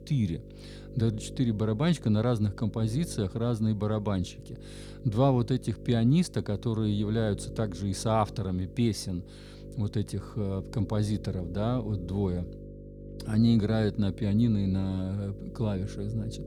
Даже четыре барабанщика на разных композициях, разные барабанщики. Два вот этих пианиста, которые являются также и соавторами песен вот этих композиторов, да, вот двое. Они играют на пианино и на клавишах,